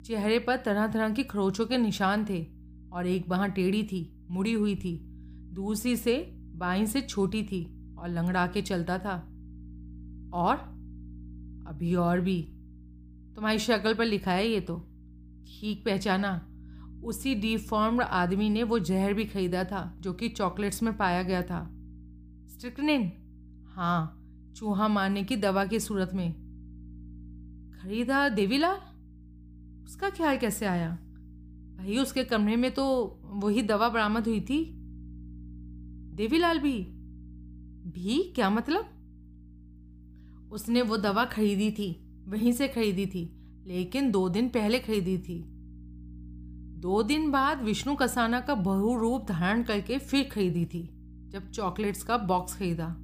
चेहरे पर तरह तरह की खरोचों के निशान थे और एक वहाँ टेढ़ी थी मुड़ी हुई थी दूसरी से बाई से छोटी थी और लंगड़ा के चलता था और अभी और भी तुम्हारी शक्ल पर लिखा है ये तो ठीक पहचाना उसी डिफॉर्मड आदमी ने वो जहर भी खरीदा था जो कि चॉकलेट्स में पाया गया था स्ट्रिकने हाँ चूहा मारने की दवा की सूरत में खरीदा देवीलाल उसका ख्याल कैसे आया भाई उसके कमरे में तो वही दवा बरामद हुई थी देवीलाल भी भी क्या मतलब उसने वो दवा खरीदी थी वहीं से खरीदी थी लेकिन दो दिन पहले खरीदी थी दो दिन बाद विष्णु कसाना का बहु रूप धारण करके फिर खरीदी थी जब चॉकलेट्स का बॉक्स खरीदा